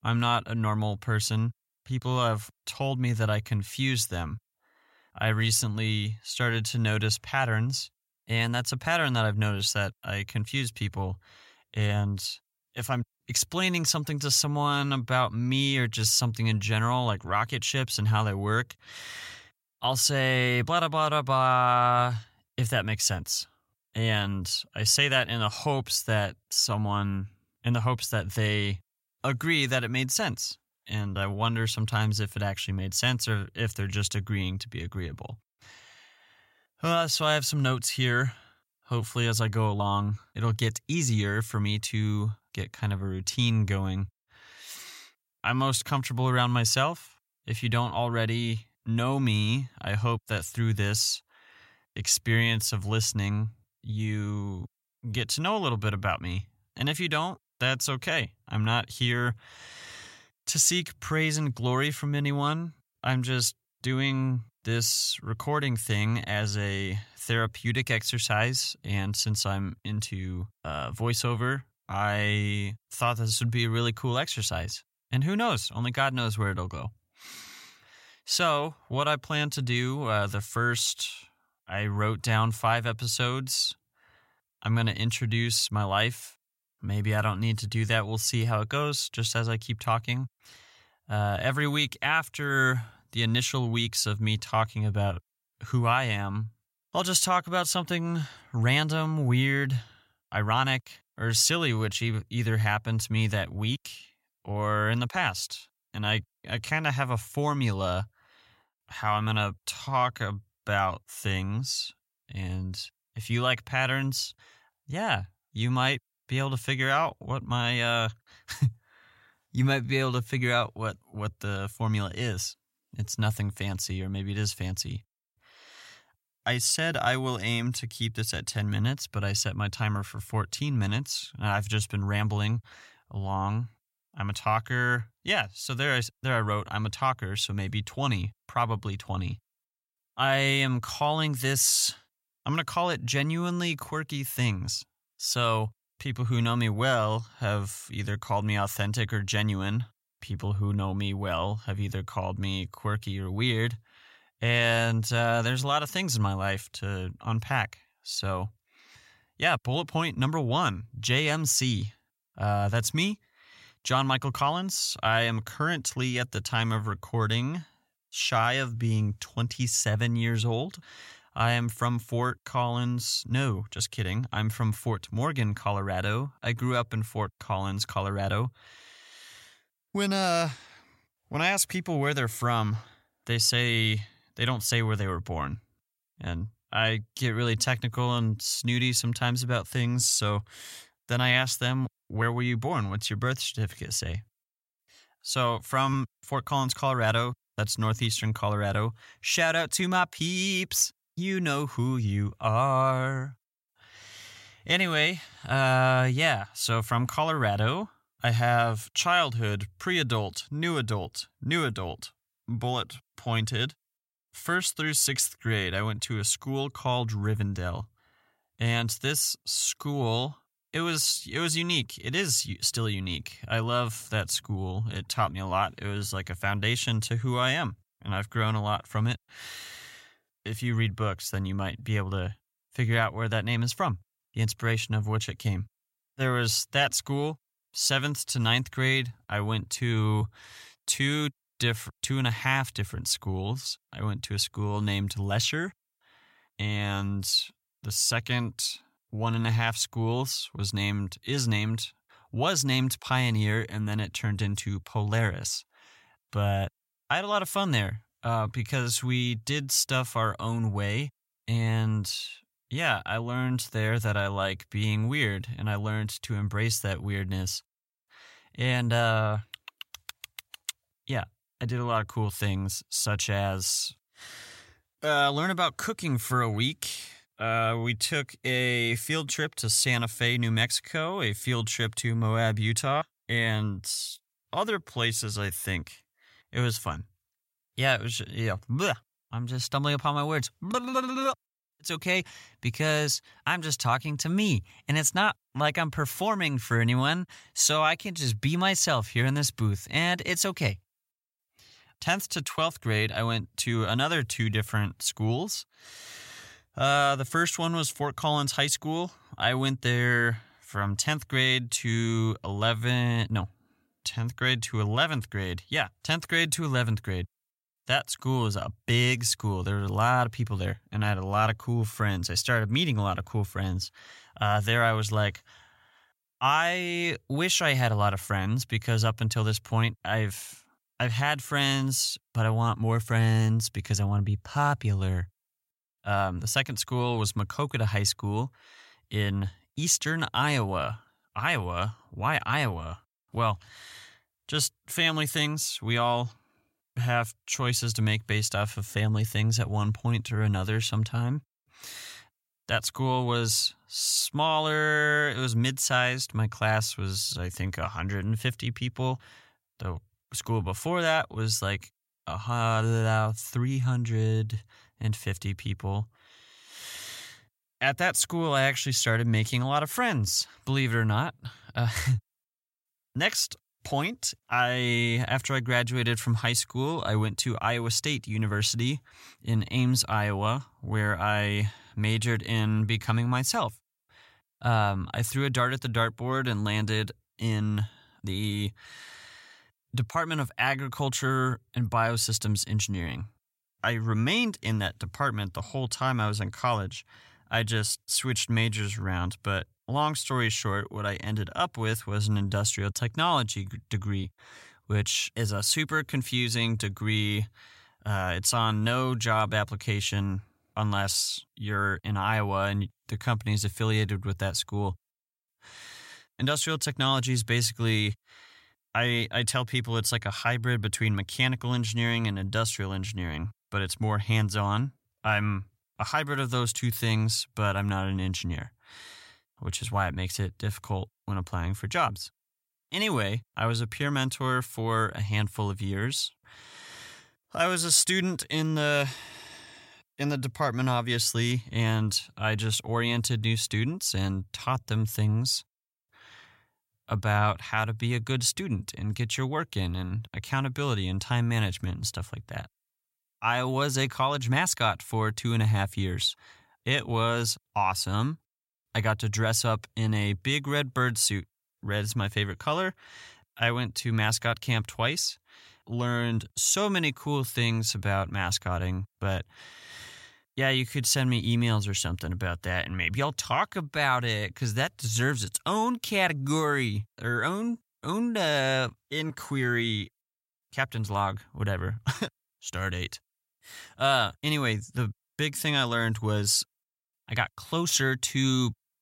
I'm not a normal person people have told me that i confuse them i recently started to notice patterns and that's a pattern that i've noticed that i confuse people and if i'm explaining something to someone about me or just something in general like rocket ships and how they work i'll say blah blah blah if that makes sense and i say that in the hopes that someone in the hopes that they agree that it made sense and I wonder sometimes if it actually made sense or if they're just agreeing to be agreeable. Uh, so I have some notes here. Hopefully, as I go along, it'll get easier for me to get kind of a routine going. I'm most comfortable around myself. If you don't already know me, I hope that through this experience of listening, you get to know a little bit about me. And if you don't, that's okay. I'm not here. To seek praise and glory from anyone, I'm just doing this recording thing as a therapeutic exercise. And since I'm into uh, voiceover, I thought this would be a really cool exercise. And who knows? Only God knows where it'll go. so, what I plan to do uh, the first, I wrote down five episodes. I'm going to introduce my life. Maybe I don't need to do that. We'll see how it goes just as I keep talking. Uh, every week after the initial weeks of me talking about who I am, I'll just talk about something random, weird, ironic, or silly, which e- either happened to me that week or in the past. And I, I kind of have a formula how I'm going to talk about things. And if you like patterns, yeah, you might be able to figure out what my uh you might be able to figure out what what the formula is. It's nothing fancy or maybe it is fancy. I said I will aim to keep this at 10 minutes, but I set my timer for 14 minutes I've just been rambling along. I'm a talker. Yeah, so there I, there I wrote I'm a talker, so maybe 20, probably 20. I am calling this I'm going to call it genuinely quirky things. So People who know me well have either called me authentic or genuine. People who know me well have either called me quirky or weird. And uh, there's a lot of things in my life to unpack. So, yeah, bullet point number one JMC. Uh, that's me, John Michael Collins. I am currently, at the time of recording, shy of being 27 years old. I am from Fort Collins. No, just kidding. I'm from Fort Morgan, Colorado. I grew up in Fort Collins, Colorado. When uh when I ask people where they're from, they say they don't say where they were born. And I get really technical and snooty sometimes about things, so then I ask them, "Where were you born? What's your birth certificate say?" So, from Fort Collins, Colorado. That's northeastern Colorado. Shout out to my peeps you know who you are anyway uh, yeah so from colorado i have childhood pre-adult new adult new adult bullet pointed first through sixth grade i went to a school called rivendell and this school it was it was unique it is still unique i love that school it taught me a lot it was like a foundation to who i am and i've grown a lot from it if you read books then you might be able to figure out where that name is from the inspiration of which it came there was that school seventh to ninth grade i went to two different two and a half different schools i went to a school named lesher and the second one and a half schools was named is named was named pioneer and then it turned into polaris but i had a lot of fun there uh, because we did stuff our own way, and yeah, I learned there that I like being weird, and I learned to embrace that weirdness and uh yeah, I did a lot of cool things, such as uh, learn about cooking for a week., uh, we took a field trip to Santa Fe, New Mexico, a field trip to Moab, Utah, and other places, I think it was fun. Yeah, it was, yeah. Bleh. I'm just stumbling upon my words. It's okay because I'm just talking to me and it's not like I'm performing for anyone, so I can just be myself here in this booth and it's okay. 10th to 12th grade I went to another two different schools. Uh, the first one was Fort Collins High School. I went there from 10th grade to 11 no, 10th grade to 11th grade. Yeah, 10th grade to 11th grade. That school was a big school. There was a lot of people there, and I had a lot of cool friends. I started meeting a lot of cool friends. Uh, there I was like, "I wish I had a lot of friends because up until this point I've I've had friends, but I want more friends because I want to be popular. Um, the second school was Makokota High School in Eastern Iowa, Iowa. Why Iowa? Well, just family things we all. Have choices to make based off of family things at one point or another, sometime. That school was smaller, it was mid-sized. My class was, I think, 150 people. The school before that was like a 350 people. At that school, I actually started making a lot of friends, believe it or not. Uh, Next point i after i graduated from high school i went to iowa state university in ames iowa where i majored in becoming myself um, i threw a dart at the dartboard and landed in the department of agriculture and biosystems engineering i remained in that department the whole time i was in college i just switched majors around but. Long story short, what I ended up with was an industrial technology degree, which is a super confusing degree. Uh, it's on no job application unless you're in Iowa and the company affiliated with that school. Industrial technology is basically I, I tell people it's like a hybrid between mechanical engineering and industrial engineering, but it's more hands on. I'm a hybrid of those two things, but I'm not an engineer which is why it makes it difficult when applying for jobs anyway i was a peer mentor for a handful of years i was a student in the in the department obviously and i just oriented new students and taught them things about how to be a good student and get your work in and accountability and time management and stuff like that i was a college mascot for two and a half years it was awesome i got to dress up in a big red bird suit red's my favorite color i went to mascot camp twice learned so many cool things about mascoting but yeah you could send me emails or something about that and maybe i'll talk about it because that deserves its own category or own, own uh, inquiry captain's log whatever Start date uh anyway the big thing i learned was i got closer to